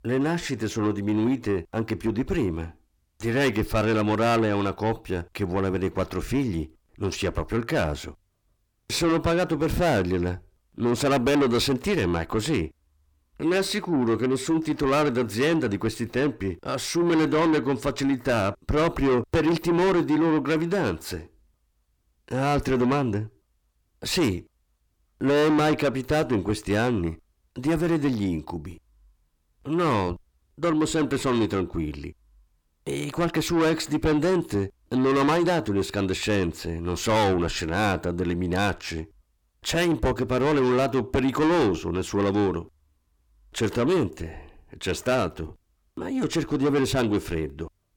le nascite sono diminuite anche più di prima. Direi che fare la morale a una coppia che vuole avere quattro figli non sia proprio il caso. Sono pagato per fargliela. Non sarà bello da sentire, ma è così. Le assicuro che nessun titolare d'azienda di questi tempi assume le donne con facilità proprio per il timore di loro gravidanze. Ha altre domande? Sì. Le è mai capitato in questi anni di avere degli incubi. No, dormo sempre sonni tranquilli. E qualche suo ex dipendente non ha mai dato un'escandescenza, non so, una scenata, delle minacce. C'è in poche parole un lato pericoloso nel suo lavoro. Certamente c'è stato, ma io cerco di avere sangue freddo.